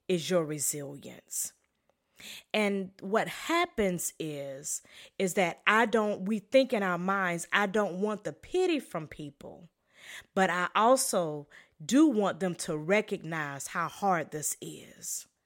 is your resilience and what happens is is that I don't we think in our minds I don't want the pity from people but I also do want them to recognize how hard this is